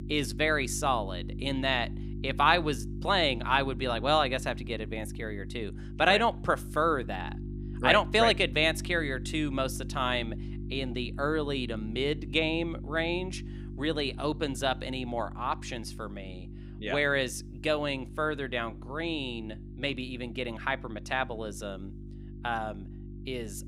is very solid in that if i was playing i would be like well i guess i have to get advanced carrier two but right. i don't prefer that right. i don't feel right. like advanced carrier two most of the time in the early to mid game range really opens up any more options for me. Yeah. Whereas going further down green, maybe even getting hyper metabolism um, is,